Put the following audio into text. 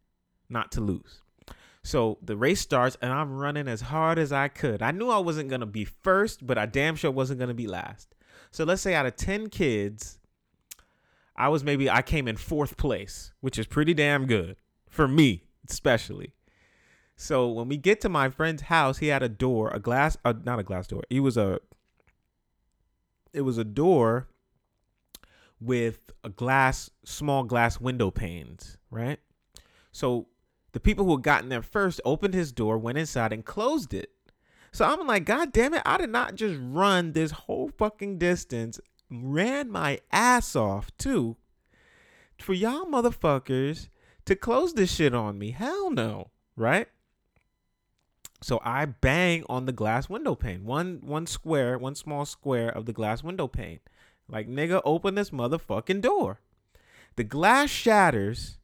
not to lose. So the race starts and I'm running as hard as I could. I knew I wasn't going to be first, but I damn sure wasn't going to be last. So let's say out of 10 kids, I was maybe, I came in fourth place, which is pretty damn good for me, especially. So, when we get to my friend's house, he had a door, a glass, uh, not a glass door. He was a, it was a door with a glass, small glass window panes, right? So, the people who had gotten there first opened his door, went inside and closed it. So, I'm like, God damn it, I did not just run this whole fucking distance, ran my ass off too, for y'all motherfuckers to close this shit on me. Hell no, right? So I bang on the glass window pane, one one square, one small square of the glass window pane. Like nigga, open this motherfucking door. The glass shatters.